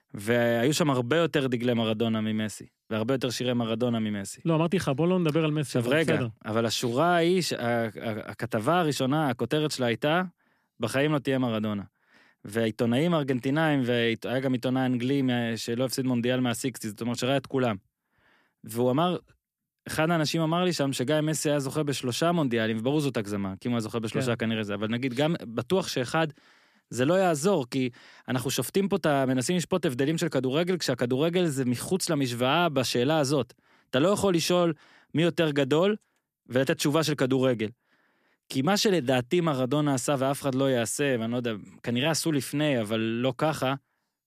והיו שם הרבה יותר דגלי מרדונה ממסי, והרבה יותר שירי מרדונה ממסי. לא, אמרתי לך, בוא לא נדבר על מסי. עכשיו רגע, אבל השורה היא, הכתבה הראשונה, הכותרת שלה הייתה, בחיים לא תהיה מרדונה. והעיתונאים הארגנטינאים, והיה גם עיתונאי אנגלי שלא הפסיד מונדיאל מה זאת אומרת שראה את כולם. והוא אמר... אחד האנשים אמר לי שם שגיא מסי היה זוכה בשלושה מונדיאלים וברור זאת הגזמה כי אם הוא היה זוכה בשלושה כן. כנראה זה אבל נגיד גם בטוח שאחד זה לא יעזור כי אנחנו שופטים פה מנסים לשפוט הבדלים של כדורגל כשהכדורגל זה מחוץ למשוואה בשאלה הזאת. אתה לא יכול לשאול מי יותר גדול ולתת תשובה של כדורגל. כי מה שלדעתי מרדון עשה ואף אחד לא יעשה ואני לא יודע כנראה עשו לפני אבל לא ככה.